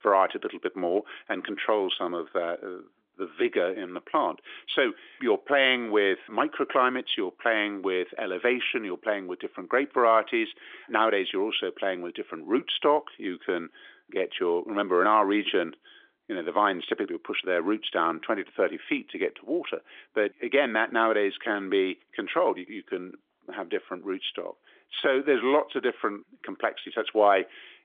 variety a little bit more and control some of the uh, the vigor in the plant. So you're playing with microclimates. You're playing with elevation. You're playing with Different grape varieties. Nowadays, you're also playing with different rootstock. You can get your, remember, in our region, you know, the vines typically push their roots down 20 to 30 feet to get to water. But again, that nowadays can be controlled. You can have different rootstock. So there's lots of different complexities. That's why,